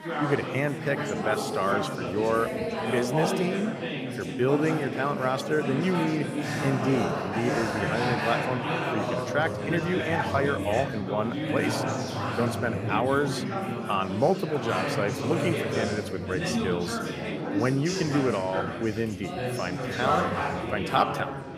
you could handpick the best stars for your business team if you're building your talent roster then you need indeed. Indeed is the hiring platform where you can attract, interview and hire all in one place. Don't spend hours on multiple job sites looking for candidates with the right skills when you can do it all with Indeed. Find talent, find top talent